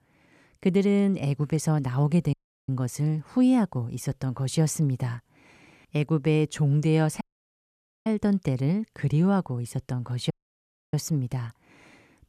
그들은 애굽에서 나오게 된 것을 후회하고 있었던 것이었습니다. 애굽에 종되어 살던 때를 그리워하고 있었던 것이었습니다.